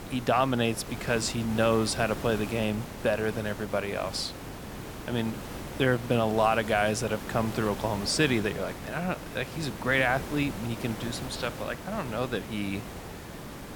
he dominates because he knows how to play the game better than everybody else i mean there have been a lot of guys that have come through oklahoma city that you're like man i don't like he's a great athlete and he can do some stuff but like i don't know that he